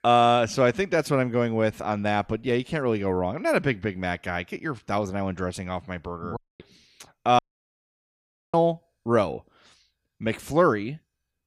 so I think that's what I'm going with on that. But yeah, you can't really go wrong. I'm not a big big Mac guy. Get your thousand island dressing off my burger. Right. Uh final row. McFlurry,